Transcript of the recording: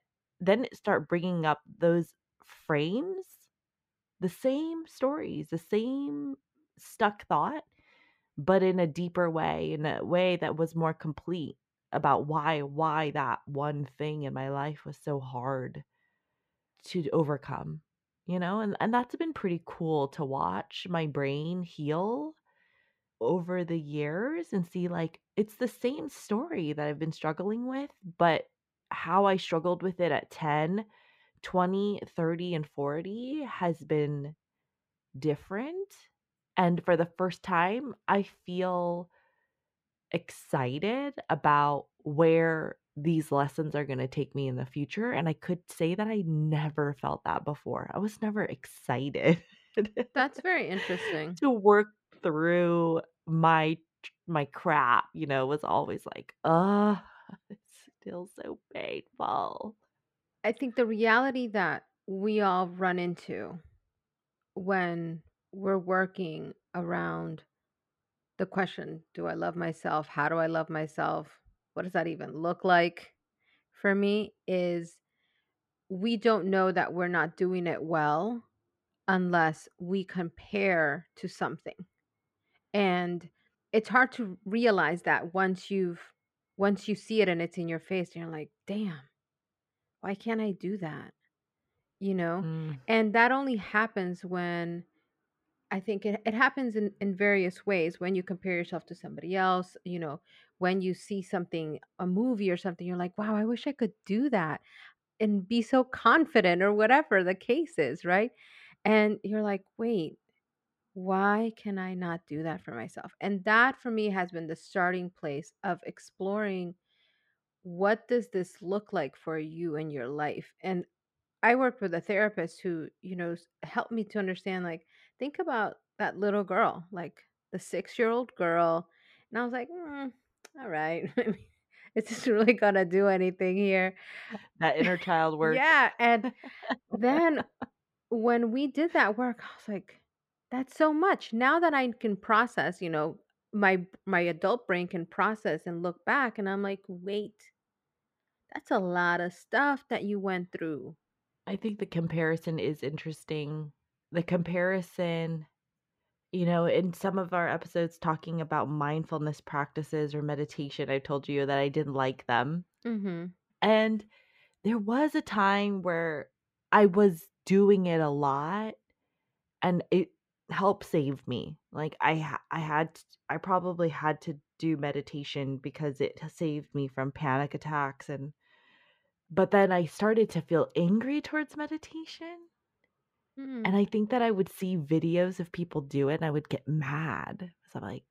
then it start bringing up those frames the same stories the same stuck thought but in a deeper way in a way that was more complete about why why that one thing in my life was so hard to overcome you know and, and that's been pretty cool to watch my brain heal Over the years, and see, like, it's the same story that I've been struggling with, but how I struggled with it at 10, 20, 30, and 40 has been different. And for the first time, I feel excited about where these lessons are going to take me in the future. And I could say that I never felt that before. I was never excited. That's very interesting. To work through. My, my crap. You know, was always like, oh, it's still so painful. I think the reality that we all run into when we're working around the question, "Do I love myself? How do I love myself? What does that even look like?" For me, is we don't know that we're not doing it well unless we compare to something. And it's hard to realize that once you've once you see it and it's in your face, you're like, "Damn, why can't I do that?" You know, mm. and that only happens when I think it, it happens in in various ways when you compare yourself to somebody else. You know, when you see something, a movie or something, you're like, "Wow, I wish I could do that and be so confident or whatever the case is." Right, and you're like, "Wait." Why can I not do that for myself? And that, for me, has been the starting place of exploring what does this look like for you in your life? And I worked with a therapist who, you know, helped me to understand, like, think about that little girl, like the six-year-old girl. And I was like, mm, all right, it's just really going to do anything here. That inner child work. yeah. And then when we did that work, I was like. That's so much. Now that I can process, you know, my my adult brain can process and look back, and I'm like, wait, that's a lot of stuff that you went through. I think the comparison is interesting. The comparison, you know, in some of our episodes talking about mindfulness practices or meditation, I told you that I didn't like them, mm-hmm. and there was a time where I was doing it a lot, and it help save me like i ha- i had to, i probably had to do meditation because it saved me from panic attacks and but then i started to feel angry towards meditation mm-hmm. and i think that i would see videos of people do it and i would get mad so i'm like